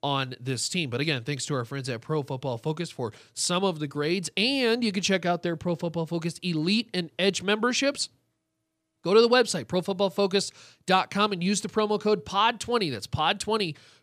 on this team. But again, thanks to our friends at Pro Football Focus for some of the grades. And you can check out their Pro Football Focus Elite and Edge memberships. Go to the website, profootballfocus.com, and use the promo code POD20. That's POD20.